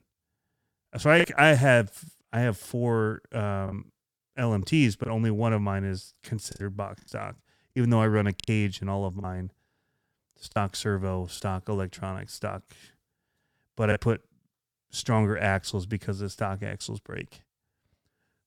So I, I, have, I have four um, LMTs, but only one of mine is considered box stock, even though I run a cage in all of mine stock servo, stock electronics, stock. But I put stronger axles because the stock axles break.